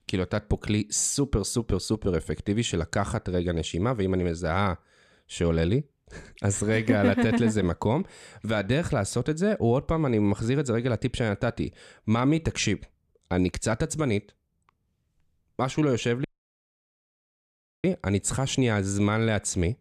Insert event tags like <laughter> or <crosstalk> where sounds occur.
כאילו, נותן פה כלי סופר סופר סופר אפקטיבי של לקחת רגע נשימה, ואם אני מזהה שעולה לי, <laughs> אז רגע, <laughs> לתת לזה <laughs> מקום. והדרך לעשות את זה, הוא עוד פעם, אני מחזיר את זה רגע לטיפ שאני נתתי, ממי, תקשיב, אני קצת עצבנית, משהו לא יושב לי, אני צריכה שנייה זמן לעצמי.